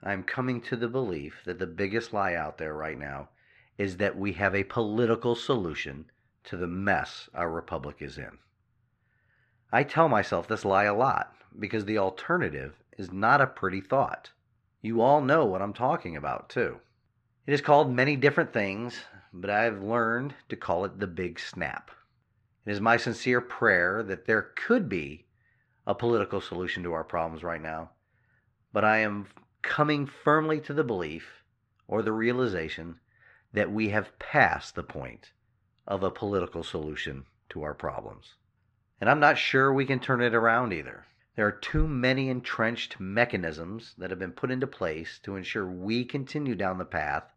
I am coming to the belief that the biggest lie out there right now is that we have a political solution to the mess our republic is in. I tell myself this lie a lot because the alternative is not a pretty thought. You all know what I'm talking about, too. It is called many different things. But I have learned to call it the big snap. It is my sincere prayer that there could be a political solution to our problems right now. But I am coming firmly to the belief or the realization that we have passed the point of a political solution to our problems. And I'm not sure we can turn it around either. There are too many entrenched mechanisms that have been put into place to ensure we continue down the path